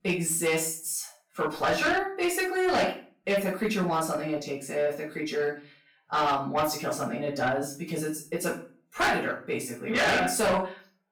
exists for pleasure basically like if the creature wants something it takes it if the creature um wants to kill something it does because it's it's a predator basically yeah. right so